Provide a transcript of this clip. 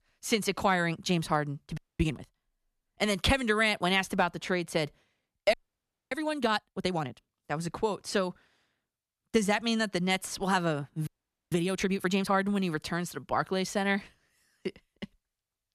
since acquiring James Harden to begin with. And then Kevin Durant, when asked about the trade, said, Everyone got what they wanted. That was a quote. So does that mean that the Nets will have a video tribute for James Harden when he returns to the Barclays Center?